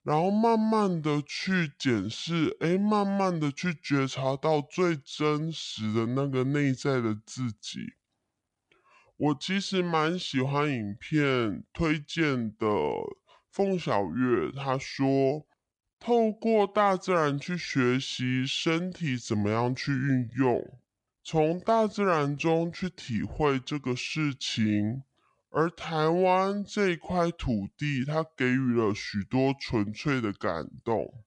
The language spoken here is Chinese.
然后慢慢的去检视，哎，慢慢的去觉察到最真实的那个内在的自己。我其实蛮喜欢影片推荐的凤小月，他说透过大自然去学习身体怎么样去运用，从大自然中去体会这个事情。而台湾这块土地，它给予了许多纯粹的感动